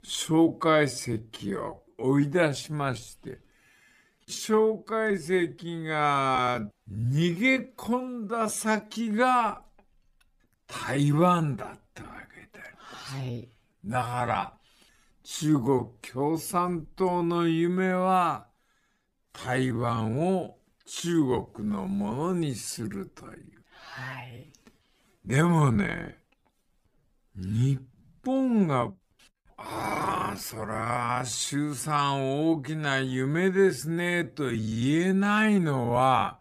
蒋介石を追い出しまして、蒋介石が逃げ込んだ先が台湾だったわけであります。はい、だから、中国共産党の夢は、台湾を中国のものにするという。はい、でもね、日本が、ああ、それは衆参大きな夢ですねと言えないのは